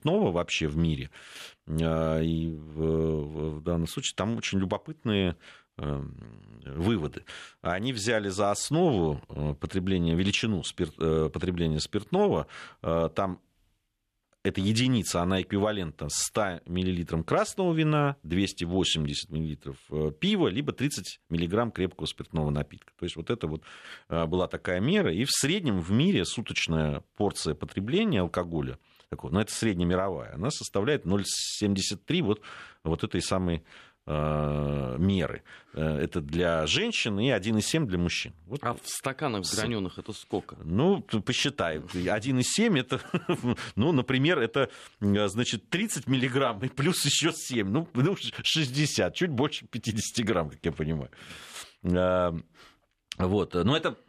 вообще в мире. И в данном случае там очень любопытные выводы. Они взяли за основу потребление, величину спирт, потребления спиртного. Там эта единица, она эквивалентна 100 мл красного вина, 280 миллилитров пива, либо 30 миллиграмм крепкого спиртного напитка. То есть вот это вот была такая мера, и в среднем в мире суточная порция потребления алкоголя, но это среднемировая, она составляет 0,73 вот, вот этой самой Меры Это для женщин и 1,7 для мужчин А вот. в стаканах в... граненых это сколько? Ну посчитай 1,7 это Ну например это значит 30 миллиграмм Плюс еще 7 ну, 60 чуть больше 50 грамм Как я понимаю Вот Но это